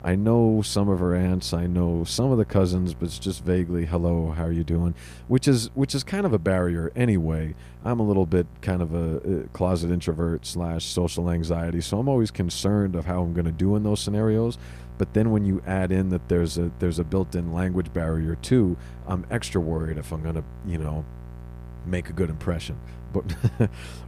I know some of her aunts, I know some of the cousins, but it's just vaguely, Hello, how are you doing? Which is which is kind of a barrier anyway. I'm a little bit kind of a closet introvert slash social anxiety, so I'm always concerned of how I'm gonna do in those scenarios. But then when you add in that there's a there's a built in language barrier too, I'm extra worried if I'm gonna you know Make a good impression, but